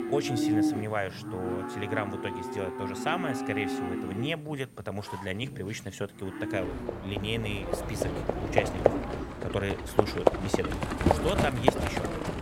Очень сильно сомневаюсь, что Telegram в итоге сделает то же самое. Скорее всего, этого не будет, потому что для них привычно все-таки вот такая вот линейный список участников которые слушают беседу. Что там есть еще?